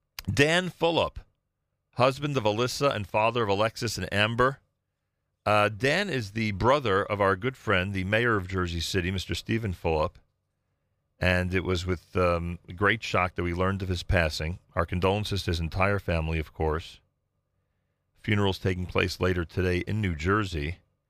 Dan Fulop, husband of Alyssa and father of Alexis and Amber. Uh, Dan is the brother of our good friend, the mayor of Jersey City, Mr. Stephen Fulop. And it was with um, great shock that we learned of his passing. Our condolences to his entire family, of course. Funeral's taking place later today in New Jersey.